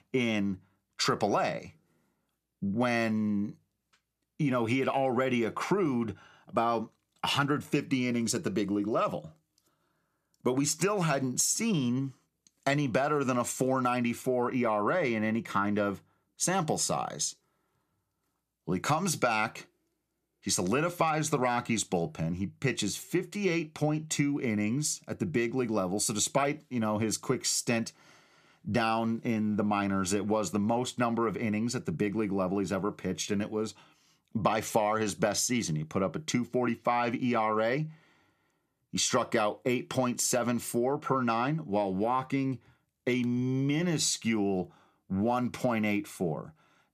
in AAA when, you know, he had already accrued about. 150 innings at the big league level. But we still hadn't seen any better than a 494 ERA in any kind of sample size. Well, he comes back, he solidifies the Rockies bullpen, he pitches 58.2 innings at the big league level. So despite, you know, his quick stint down in the minors, it was the most number of innings at the big league level he's ever pitched, and it was by far, his best season. He put up a 245 ERA. He struck out 8.74 per nine while walking a minuscule